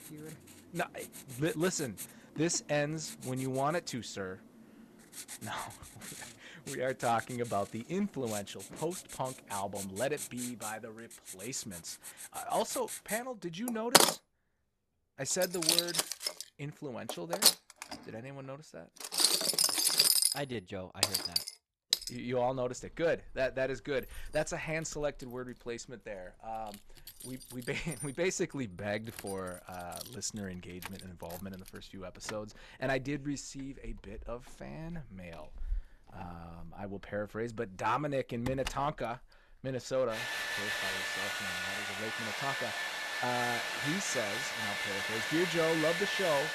feud no listen this ends when you want it to sir no we are talking about the influential post punk album let it be by the replacements uh, also panel did you notice i said the word influential there did anyone notice that i did joe i heard that you all noticed it good that that is good that's a hand selected word replacement there um we, we, we basically begged for uh, listener engagement and involvement in the first few episodes, and I did receive a bit of fan mail. Um, I will paraphrase, but Dominic in Minnetonka, Minnesota, purify yourself in the waters of Lake Minnetonka, uh, he says, and I'll paraphrase Dear Joe, love the show.